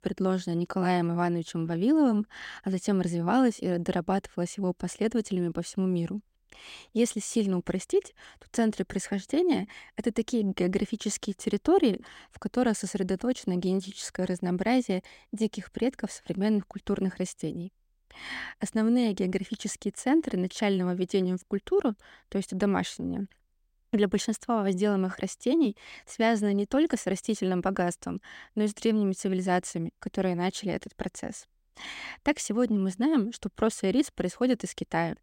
предложена Николаем Ивановичем Вавиловым, а затем развивалась и дорабатывалась его последователями по всему миру. Если сильно упростить, то центры происхождения — это такие географические территории, в которых сосредоточено генетическое разнообразие диких предков современных культурных растений. Основные географические центры начального введения в культуру, то есть домашние, для большинства возделаемых растений связаны не только с растительным богатством, но и с древними цивилизациями, которые начали этот процесс. Так сегодня мы знаем, что просто рис происходит из Китая.